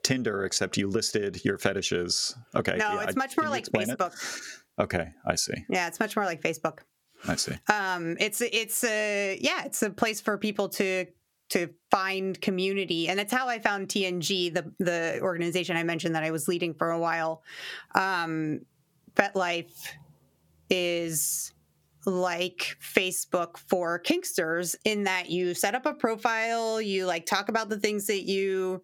Tinder, except you listed your fetishes. Okay, no, yeah. it's much I, can more can like Facebook. It? Okay, I see. Yeah, it's much more like Facebook. I see. Um, it's it's a yeah, it's a place for people to to find community, and that's how I found TNG, the the organization I mentioned that I was leading for a while. Um FetLife is like. Facebook for kinksters in that you set up a profile, you like talk about the things that you